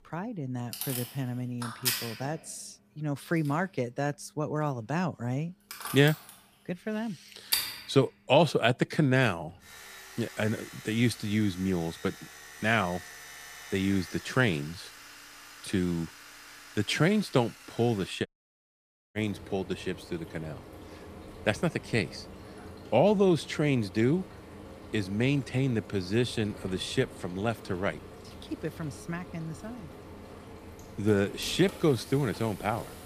pride in that for the panamanian people that's you know free market that's what we're all about right yeah good for them so, also at the canal, and they used to use mules, but now they use the trains to, the trains don't pull the ships. trains pulled the ships through the canal. That's not the case. All those trains do is maintain the position of the ship from left to right to keep it from smacking the sides. The ship goes through in its own power.